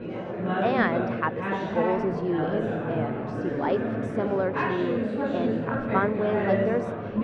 and have the same goals as you and, and see life similar to you and you have fun with. Like there's,